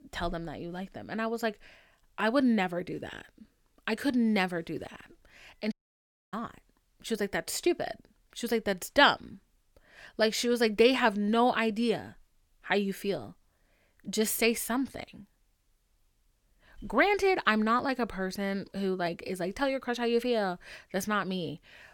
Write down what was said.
tell them that you like them. And I was like, I would never do that. I could never do that. And not? She was like, That's stupid she was like that's dumb like she was like they have no idea how you feel just say something granted i'm not like a person who like is like tell your crush how you feel that's not me